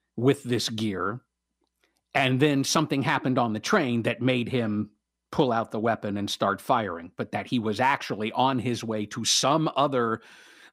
with this gear, and then something happened on the train that made him pull out the weapon and start firing, but that he was actually on his way to some other